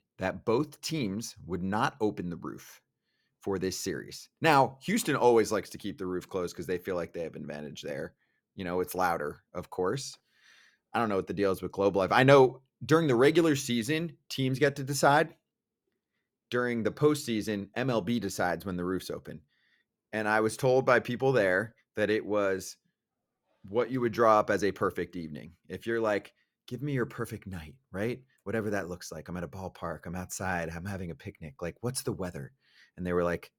that both teams would not open the roof for this series. Now, Houston always likes to keep the roof closed because they feel like they have an advantage there. You know, it's louder, of course. I don't know what the deal is with Globe Life. I know during the regular season, teams get to decide. During the postseason, MLB decides when the roof's open. And I was told by people there that it was what you would draw up as a perfect evening. If you're like, Give me your perfect night, right? Whatever that looks like. I'm at a ballpark. I'm outside. I'm having a picnic. Like, what's the weather? And they were like,